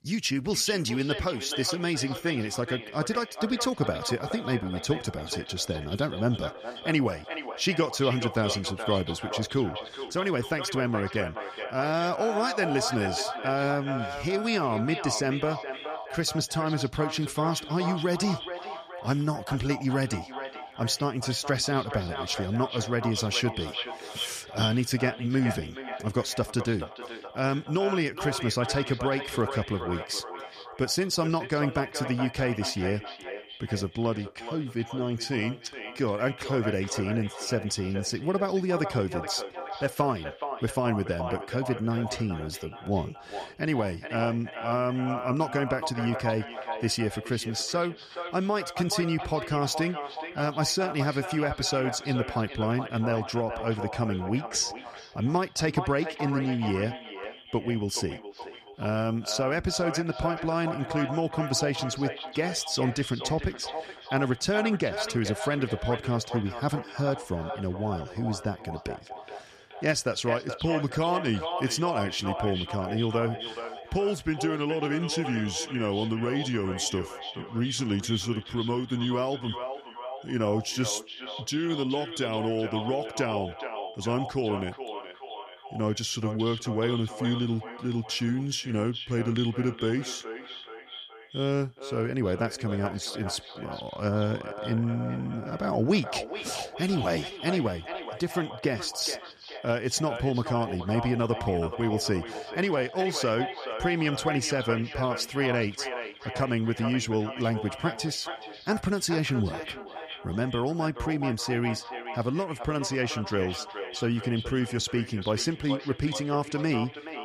YouTube will send you in the post this amazing thing. And it's like, a, I, did, I, did we talk about it? I think maybe we talked about it just then. I don't remember. Anyway, she got to 100,000 subscribers, which is cool. So anyway, thanks to Emma again. Uh, all right, then, listeners. Um, here we are, mid December. Christmas time is approaching fast. Are you ready? I'm not completely ready i'm starting to stress out about it actually i'm not as ready as i should be uh, i need to get moving i've got stuff to do um, normally at christmas i take a break for a couple of weeks but since i'm not going back to the uk this year because of bloody covid-19 god and covid-18 and 17 and what about all the other covids they're fine we're fine with them, but COVID 19 was the one. Anyway, um, um, I'm not going back to the UK this year for Christmas, so I might continue podcasting. Um, I certainly have a few episodes in the pipeline and they'll drop over the coming weeks. I might take a break in the new year, but we will see. Um, so, episodes in the pipeline include more conversations with guests on different topics and a returning guest who is a friend of the podcast who we haven't heard from in a while. Who is that going to be? Yes, that's right. It's Paul McCartney. It's not actually Paul McCartney, although Paul's been doing a lot of interviews, you know, on the radio and stuff recently to sort of promote the new album. You know, it's just during the lockdown or the rockdown, as I'm calling it. You know, I just sort of worked away on a few little, little tunes, you know, played a little bit of bass. Uh, so anyway, that's coming out in, in, uh, in about a week. Anyway, anyway, different guests. Uh, it's not Paul McCartney. Maybe another Paul. We will see. Anyway, also, Premium 27, parts 3 and 8 are coming with the usual language practice and pronunciation work. Remember, all my Premium series have a lot of pronunciation drills so you can improve your speaking by simply repeating after me,